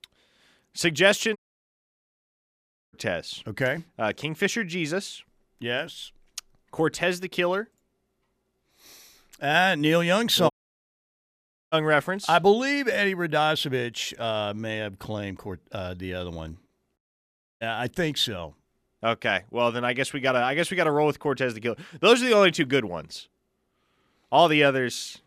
Suggestions Cortez? Okay. Uh, Kingfisher Jesus. Yes. Cortez the Killer. Uh, Neil Young song, Young reference. I believe Eddie Radicevich, uh may have claimed Cort- uh, the other one. yeah, I think so. Okay, well then I guess we got to. I guess we got to roll with Cortez the Killer. Those are the only two good ones. All the others,